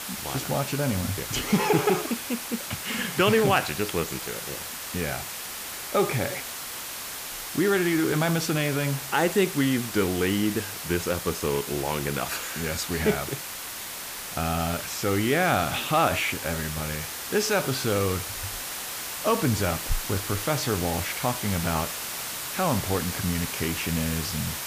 just not? watch it anyway. Yeah. Don't even watch it. Just listen to it. Yeah. Yeah. Okay. We ready to do. Am I missing anything? I think we've delayed this episode long enough. yes, we have. Uh, so, yeah. Hush, everybody. This episode opens up with professor walsh talking about how important communication is and